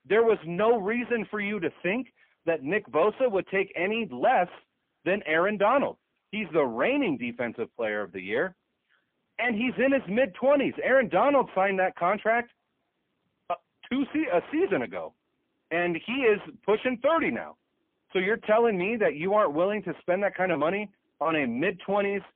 There was no reason for you to think that Nick Bosa would take any less than Aaron Donald. He's the reigning defensive player of the year and he's in his mid 20s. Aaron Donald signed that contract a 2 se- a season ago and he is pushing 30 now. So you're telling me that you aren't willing to spend that kind of money on a mid 20s